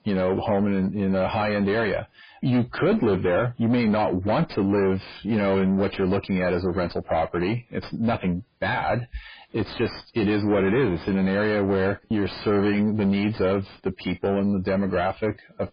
you know, home in, in a high end area. You could live there. You may not want to live you know, in what you're looking at as a rental property. It's nothing bad. It's just, it is what it is. It's in an area where you're serving the needs of the people and the demographic of